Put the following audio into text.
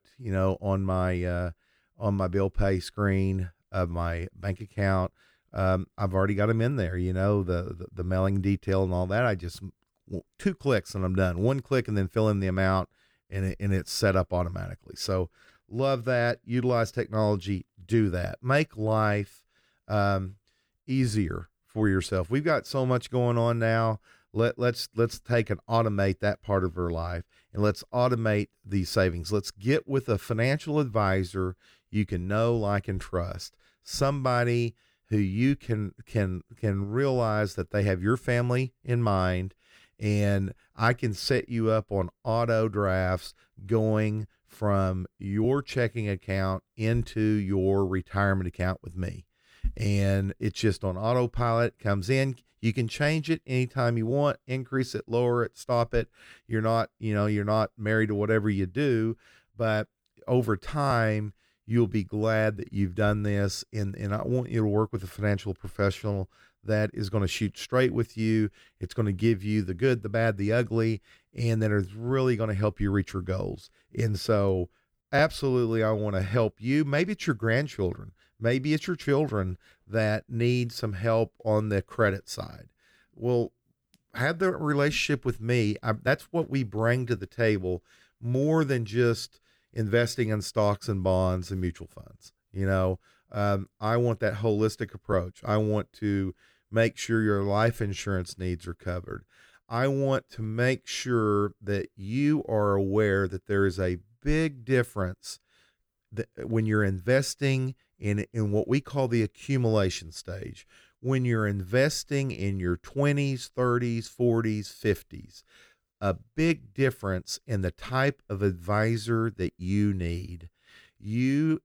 you know on my uh, on my bill pay screen of my bank account, um, I've already got them in there. You know the, the the mailing detail and all that. I just two clicks and I'm done. One click and then fill in the amount, and it, and it's set up automatically. So love that. Utilize technology do that make life um, easier for yourself we've got so much going on now Let, let's let's take and automate that part of our life and let's automate these savings let's get with a financial advisor you can know like and trust somebody who you can can can realize that they have your family in mind and I can set you up on auto drafts going from your checking account into your retirement account with me. And it's just on autopilot comes in. You can change it anytime you want, increase it, lower it, stop it. You're not, you know, you're not married to whatever you do. But over time, You'll be glad that you've done this. And, and I want you to work with a financial professional that is going to shoot straight with you. It's going to give you the good, the bad, the ugly, and that is really going to help you reach your goals. And so, absolutely, I want to help you. Maybe it's your grandchildren. Maybe it's your children that need some help on the credit side. Well, have the relationship with me. I, that's what we bring to the table more than just. Investing in stocks and bonds and mutual funds. You know, um, I want that holistic approach. I want to make sure your life insurance needs are covered. I want to make sure that you are aware that there is a big difference that when you're investing in in what we call the accumulation stage. When you're investing in your twenties, thirties, forties, fifties. A big difference in the type of advisor that you need. You